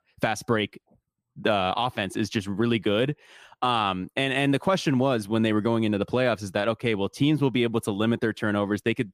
fast break the uh, offense is just really good um and and the question was when they were going into the playoffs is that okay well teams will be able to limit their turnovers they could